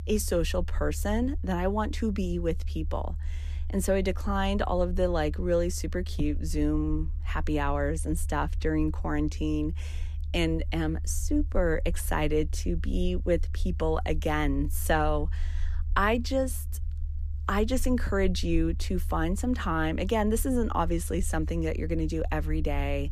a social person that i want to be with people and so i declined all of the like really super cute zoom happy hours and stuff during quarantine and am super excited to be with people again so i just i just encourage you to find some time again this isn't obviously something that you're going to do every day